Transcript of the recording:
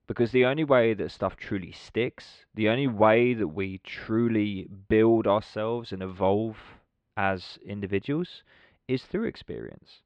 Because the only way that stuff truly sticks, the only way that we truly build ourselves and evolve as individuals is through experience.